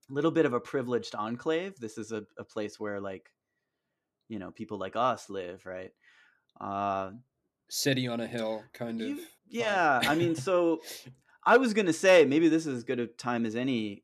a little bit of a privileged enclave. This is a, a place where like, you know, people like us live. Right. Uh, City on a hill kind you, of yeah. I mean, so I was gonna say, maybe this is as good a time as any.